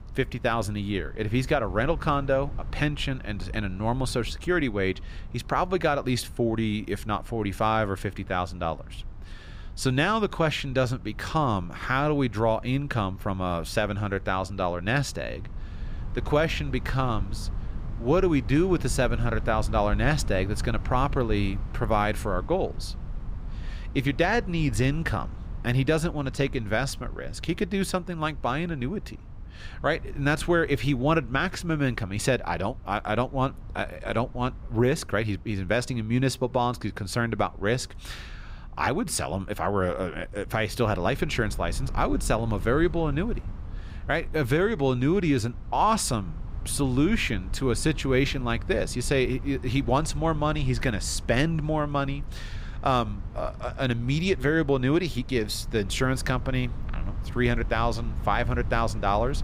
$50000 a year if he's got a rental condo a pension and, and a normal social security wage he's probably got at least $40 if not $45000 or $50000 so now the question doesn't become how do we draw income from a $700000 nest egg the question becomes what do we do with the $700000 nest egg that's going to properly provide for our goals if your dad needs income And he doesn't want to take investment risk. He could do something like buy an annuity, right? And that's where, if he wanted maximum income, he said, I don't, I I don't want, I I don't want risk, right? He's he's investing in municipal bonds. He's concerned about risk. I would sell him if I were, if I still had a life insurance license, I would sell him a variable annuity, right? A variable annuity is an awesome. Solution to a situation like this. You say he, he wants more money, he's going to spend more money. Um, uh, an immediate variable annuity, he gives the insurance company, I don't